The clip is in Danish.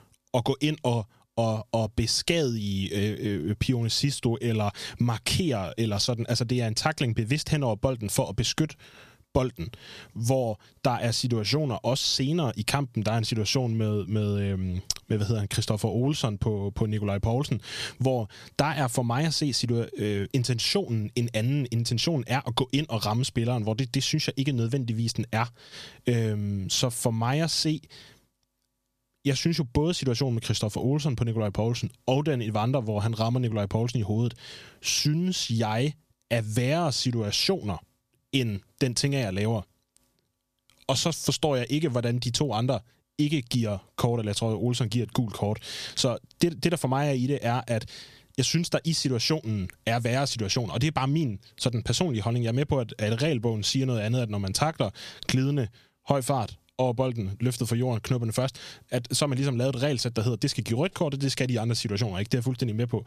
at gå ind og, og, og beskadige øh, Pione Sisto, eller markere, eller sådan. Altså det er en takling bevidst hen over bolden for at beskytte bolden, hvor der er situationer, også senere i kampen, der er en situation med, med, med hvad hedder han, Kristoffer Olsson på, på Nikolaj Poulsen, hvor der er for mig at se situa- intentionen en anden. intention er at gå ind og ramme spilleren, hvor det, det synes jeg ikke nødvendigvis den er. Øhm, så for mig at se, jeg synes jo både situationen med Kristoffer Olsson på Nikolaj Poulsen, og den i vandre, hvor han rammer Nikolaj Poulsen i hovedet, synes jeg er værre situationer end den ting, jeg laver. Og så forstår jeg ikke, hvordan de to andre ikke giver kort, eller jeg tror, at Olsen giver et gult kort. Så det, det, der for mig er i det, er, at jeg synes, der i situationen er værre situation, og det er bare min sådan, personlige holdning. Jeg er med på, at, at regelbogen siger noget andet, at når man takler glidende høj fart over bolden, løftet fra jorden, knuppen først, at så har man ligesom lavet et regelsæt, der hedder, det skal give rødt kort, og det skal i de andre situationer ikke. Det er jeg fuldstændig med på.